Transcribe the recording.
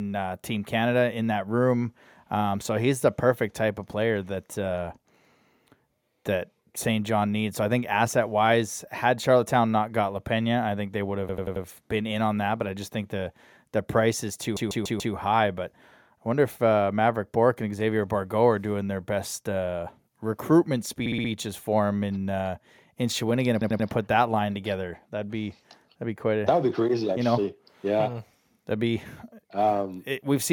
uh, Team Canada in that room. Um, so he's the perfect type of player that. Uh, that St. John needs, so I think asset wise, had Charlottetown not got La Pena, I think they would have been in on that. But I just think the the price is too high. But I wonder if uh, Maverick Bork and Xavier Bargot are doing their best uh, recruitment speeches for him in uh, in Shawinigan and put that line together. That'd be that'd be quite. A, that would be crazy, actually. You know, yeah, that'd be. Um, it, we've